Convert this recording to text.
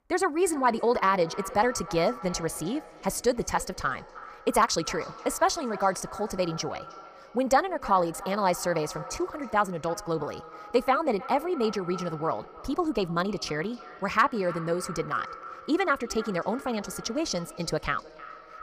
There's a reason why the old adage, it's better to give than to receive, has stood the test of time. It's actually true, especially in regards to cultivating joy. When Dunn and her colleagues analyzed surveys from 200,000 adults globally, they found that in every major region of the world, people who gave money to charity were happier than those who did not, even after taking their own financial situations into account.